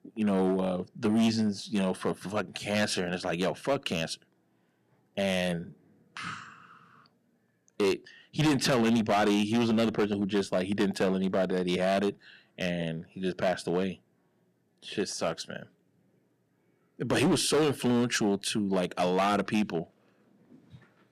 you know uh, the reasons you know for, for fucking cancer, and it's like yo, fuck cancer, and it. it he didn't tell anybody. He was another person who just like, he didn't tell anybody that he had it. And he just passed away. Shit sucks, man. But he was so influential to like a lot of people.